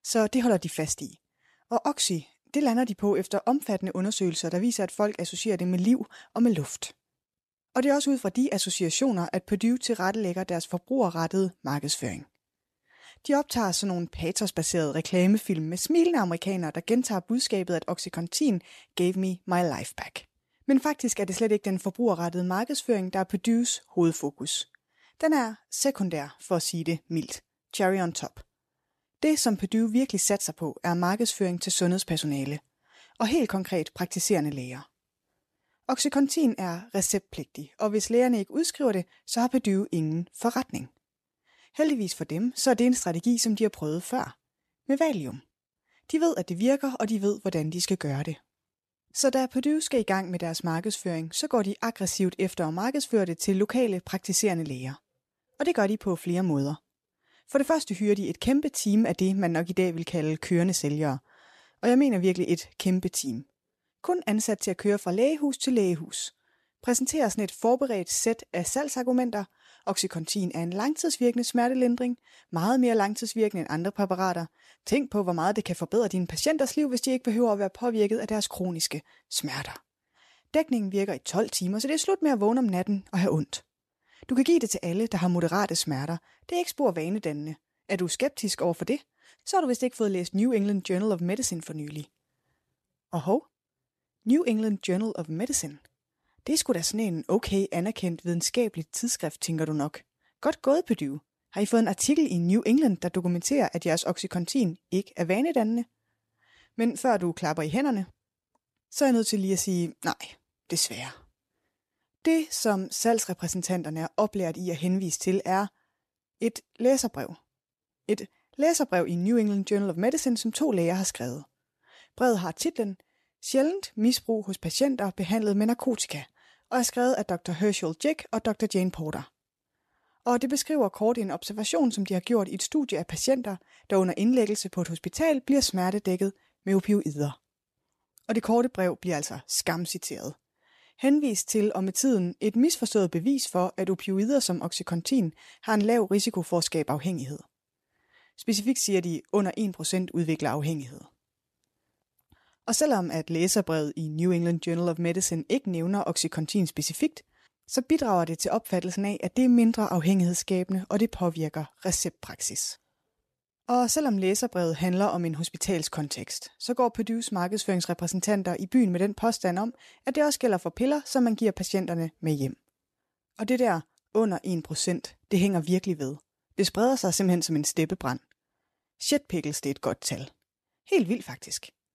Så det holder de fast i. Og Oxy, det lander de på efter omfattende undersøgelser, der viser, at folk associerer det med liv og med luft. Og det er også ud fra de associationer, at Purdue tilrettelægger deres forbrugerrettede markedsføring. De optager sådan nogle patosbaserede reklamefilm med smilende amerikanere, der gentager budskabet, at OxyContin gave me my life back. Men faktisk er det slet ikke den forbrugerrettede markedsføring, der er på hovedfokus. Den er sekundær, for at sige det mildt. Cherry on top. Det, som Purdue virkelig satser på, er markedsføring til sundhedspersonale. Og helt konkret praktiserende læger. Oxycontin er receptpligtig, og hvis lægerne ikke udskriver det, så har Purdue ingen forretning. Heldigvis for dem, så er det en strategi, som de har prøvet før. Med Valium. De ved, at det virker, og de ved, hvordan de skal gøre det. Så da Purdue skal i gang med deres markedsføring, så går de aggressivt efter at markedsføre det til lokale praktiserende læger. Og det gør de på flere måder. For det første hyrer de et kæmpe team af det, man nok i dag vil kalde kørende sælgere. Og jeg mener virkelig et kæmpe team. Kun ansat til at køre fra lægehus til lægehus præsenterer sådan et forberedt sæt af salgsargumenter. Oxycontin er en langtidsvirkende smertelindring, meget mere langtidsvirkende end andre præparater. Tænk på, hvor meget det kan forbedre dine patienters liv, hvis de ikke behøver at være påvirket af deres kroniske smerter. Dækningen virker i 12 timer, så det er slut med at vågne om natten og have ondt. Du kan give det til alle, der har moderate smerter. Det er ikke spor vanedannende. Er du skeptisk over for det, så har du vist ikke fået læst New England Journal of Medicine for nylig. Og New England Journal of Medicine. Det skulle sgu da sådan en okay anerkendt videnskabeligt tidsskrift, tænker du nok. Godt gået, Pedue. Har I fået en artikel i New England, der dokumenterer, at jeres oxycontin ikke er vanedannende? Men før du klapper i hænderne, så er jeg nødt til lige at sige nej, desværre. Det, som salgsrepræsentanterne er oplært i at henvise til, er et læserbrev. Et læserbrev i New England Journal of Medicine, som to læger har skrevet. Brevet har titlen Sjældent misbrug hos patienter behandlet med narkotika og er skrevet af Dr. Herschel Jek og Dr. Jane Porter. Og det beskriver kort en observation, som de har gjort i et studie af patienter, der under indlæggelse på et hospital bliver smertedækket med opioider. Og det korte brev bliver altså skamciteret: Henvis til, og med tiden, et misforstået bevis for, at opioider som oxycontin har en lav risiko for at skabe afhængighed. Specifikt siger de, at under 1% udvikler afhængighed. Og selvom at læserbrevet i New England Journal of Medicine ikke nævner oxycontin specifikt, så bidrager det til opfattelsen af, at det er mindre afhængighedsskabende, og det påvirker receptpraksis. Og selvom læserbrevet handler om en hospitalskontekst, så går Purdue's markedsføringsrepræsentanter i byen med den påstand om, at det også gælder for piller, som man giver patienterne med hjem. Og det der under 1%, det hænger virkelig ved. Det spreder sig simpelthen som en steppebrand. Shitpickles, det er et godt tal. Helt vildt faktisk.